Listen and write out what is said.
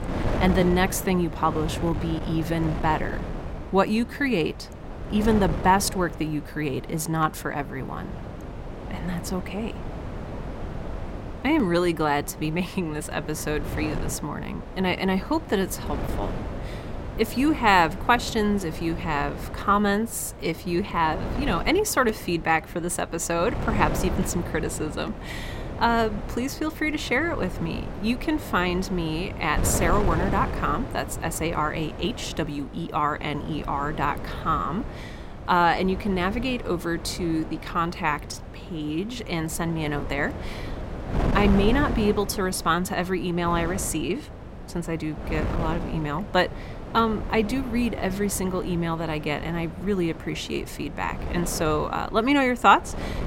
and the next thing you publish will be even better what you create even the best work that you create is not for everyone and that's okay i am really glad to be making this episode for you this morning and i and i hope that it's helpful if you have questions if you have comments if you have you know any sort of feedback for this episode perhaps even some criticism uh, please feel free to share it with me. You can find me at com. That's S-A-R-A-H-W-E-R-N-E-R dot com. Uh, and you can navigate over to the contact page and send me a note there. I may not be able to respond to every email I receive, since I do get a lot of email, but... Um, I do read every single email that I get, and I really appreciate feedback. And so uh, let me know your thoughts.